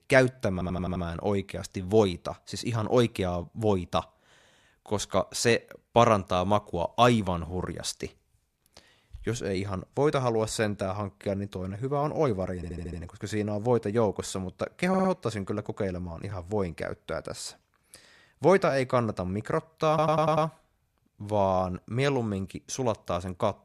käyttämään oikeasti voita, siis ihan oikeaa voita, koska se parantaa makua aivan hurjasti. Jos ei ihan voita halua sentään hankkia, niin toinen hyvä on oivariini, koska siinä on voita joukossa, mutta kehottaisin kyllä kokeilemaan ihan voin tässä. Voita ei kannata mikrottaa, vaan mieluumminkin sulattaa sen